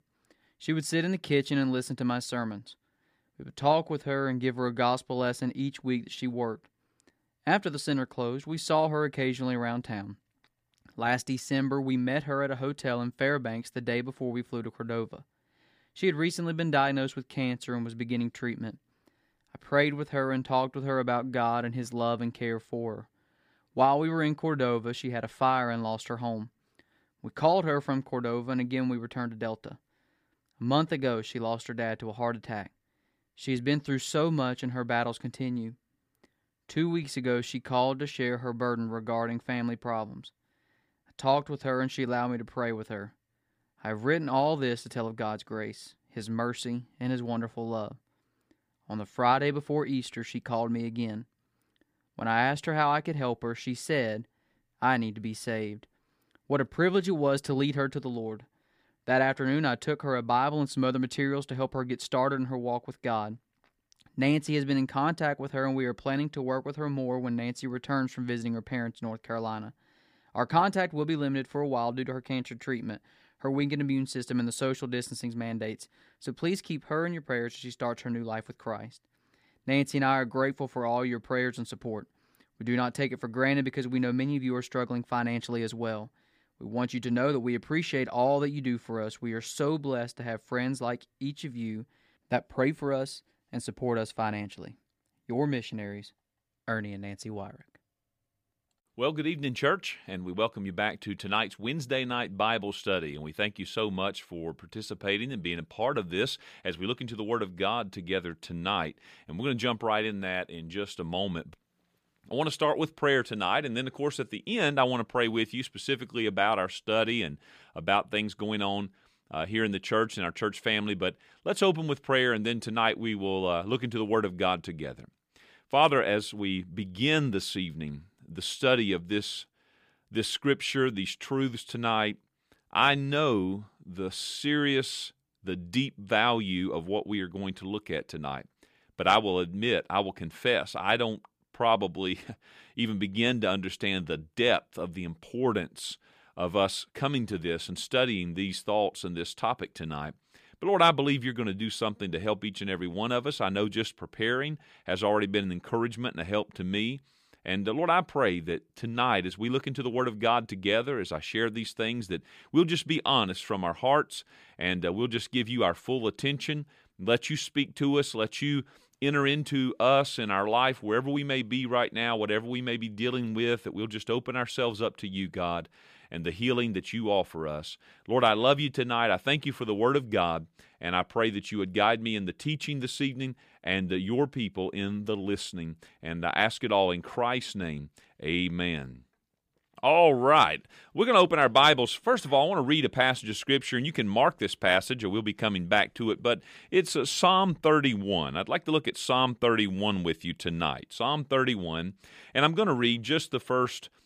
She would sit in the kitchen and listen to my sermons. We would talk with her and give her a gospel lesson each week that she worked. After the center closed, we saw her occasionally around town. Last December, we met her at a hotel in Fairbanks the day before we flew to Cordova. She had recently been diagnosed with cancer and was beginning treatment. I prayed with her and talked with her about God and His love and care for her. While we were in Cordova, she had a fire and lost her home. We called her from Cordova, and again we returned to Delta. A month ago, she lost her dad to a heart attack. She has been through so much, and her battles continue. Two weeks ago, she called to share her burden regarding family problems. I talked with her, and she allowed me to pray with her. I have written all this to tell of God's grace, His mercy, and His wonderful love. On the Friday before Easter, she called me again. When I asked her how I could help her, she said, I need to be saved. What a privilege it was to lead her to the Lord. That afternoon, I took her a Bible and some other materials to help her get started in her walk with God. Nancy has been in contact with her, and we are planning to work with her more when Nancy returns from visiting her parents in North Carolina. Our contact will be limited for a while due to her cancer treatment, her weakened immune system, and the social distancing mandates, so please keep her in your prayers as so she starts her new life with Christ. Nancy and I are grateful for all your prayers and support. We do not take it for granted because we know many of you are struggling financially as well. We want you to know that we appreciate all that you do for us. We are so blessed to have friends like each of you that pray for us and support us financially. Your missionaries, Ernie and Nancy Wyatt. Well, good evening, church, and we welcome you back to tonight's Wednesday night Bible study. And we thank you so much for participating and being a part of this as we look into the Word of God together tonight. And we're going to jump right in that in just a moment. I want to start with prayer tonight, and then, of course, at the end, I want to pray with you specifically about our study and about things going on uh, here in the church and our church family. But let's open with prayer, and then tonight we will uh, look into the Word of God together. Father, as we begin this evening, the study of this this scripture these truths tonight i know the serious the deep value of what we are going to look at tonight but i will admit i will confess i don't probably even begin to understand the depth of the importance of us coming to this and studying these thoughts and this topic tonight but lord i believe you're going to do something to help each and every one of us i know just preparing has already been an encouragement and a help to me and uh, lord i pray that tonight as we look into the word of god together as i share these things that we'll just be honest from our hearts and uh, we'll just give you our full attention let you speak to us let you enter into us and in our life wherever we may be right now whatever we may be dealing with that we'll just open ourselves up to you god and the healing that you offer us. Lord, I love you tonight. I thank you for the Word of God, and I pray that you would guide me in the teaching this evening and your people in the listening. And I ask it all in Christ's name. Amen. All right. We're going to open our Bibles. First of all, I want to read a passage of Scripture, and you can mark this passage, or we'll be coming back to it. But it's Psalm 31. I'd like to look at Psalm 31 with you tonight. Psalm 31, and I'm going to read just the first